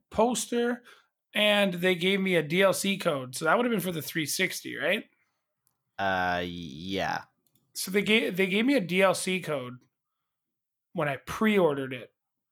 poster, and they gave me a DLC code. So that would have been for the 360, right? Uh, yeah. So they gave they gave me a DLC code when I pre ordered it